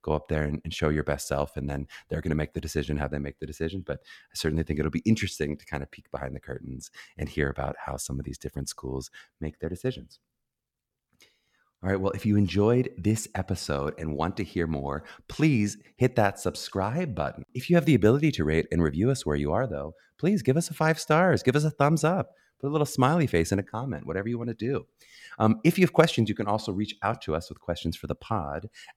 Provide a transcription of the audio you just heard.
go up there and, and show your best self and then they're going to make the decision how they make the decision but i certainly think it'll be interesting to kind of peek behind the curtains and hear about how some of these different schools make their decisions all right, well, if you enjoyed this episode and want to hear more, please hit that subscribe button. If you have the ability to rate and review us where you are, though, please give us a five stars, give us a thumbs up, put a little smiley face in a comment, whatever you want to do. Um, if you have questions, you can also reach out to us with questions for the pod